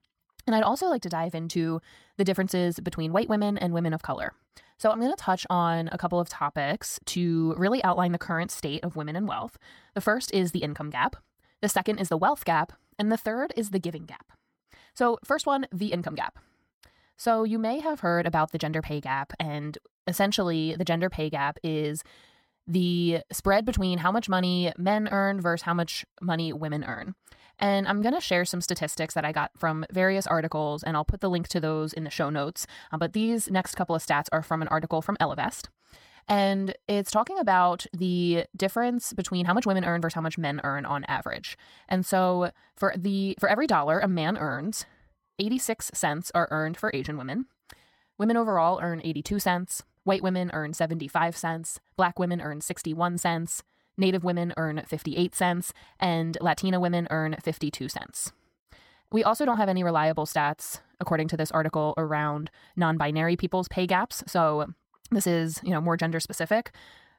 And I'd also like to dive into the differences between white women and women of color. So, I'm going to touch on a couple of topics to really outline the current state of women and wealth. The first is the income gap. The second is the wealth gap. And the third is the giving gap. So, first one, the income gap. So, you may have heard about the gender pay gap. And essentially, the gender pay gap is. The spread between how much money men earn versus how much money women earn. And I'm going to share some statistics that I got from various articles, and I'll put the link to those in the show notes. Uh, but these next couple of stats are from an article from Elevest. And it's talking about the difference between how much women earn versus how much men earn on average. And so for, the, for every dollar a man earns, 86 cents are earned for Asian women. Women overall earn 82 cents. White women earn 75 cents. Black women earn 61 cents. Native women earn 58 cents. And Latina women earn 52 cents. We also don't have any reliable stats according to this article around non-binary people's pay gaps so um, this is you know more gender specific